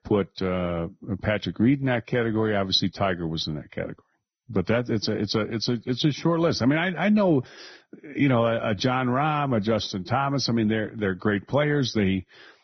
put uh, Patrick Reed in that category. Obviously, Tiger was in that category. But that it's a it's a it's a it's a short list. I mean, I I know, you know, a John Rahm, a Justin Thomas. I mean, they're they're great players. They.